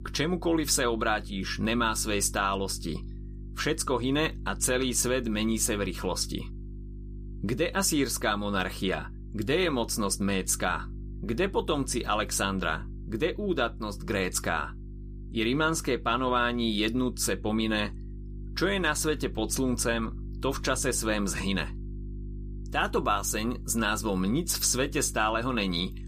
K čemukoliv se obrátíš, nemá svej stálosti. Všetko hine a celý svet mení sa v rýchlosti. Kde asýrská monarchia? Kde je mocnosť Mécka? Kde potomci Alexandra, Kde údatnosť grécká? I rimanské panování jednúť se pomine, čo je na svete pod sluncem, to v čase svém zhyne. Táto báseň s názvom Nic v svete stáleho není,